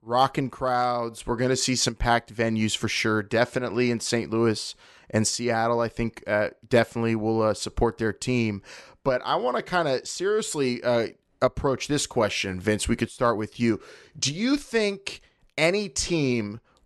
rocking crowds. We're going to see some packed venues for sure, definitely in Saint Louis and Seattle. I think uh, definitely will uh, support their team. But I want to kind of seriously uh, approach this question, Vince. We could start with you. Do you think any team